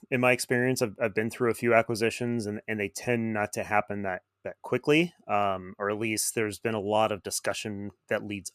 In my experience, I've, I've been through a few acquisitions and, and they tend not to happen that that quickly. Um, or at least there's been a lot of discussion that leads